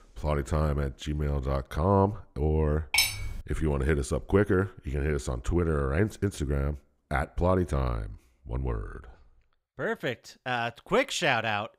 plottytime at gmail.com. Or if you want to hit us up quicker, you can hit us on Twitter or Instagram at plottytime. One word. Perfect. Uh, quick shout out